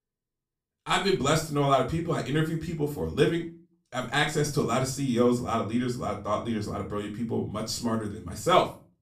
i've been blessed to know a lot of people i interview people for a living i have access to a lot of ceos a lot of leaders a lot of thought leaders a lot of brilliant people much smarter than myself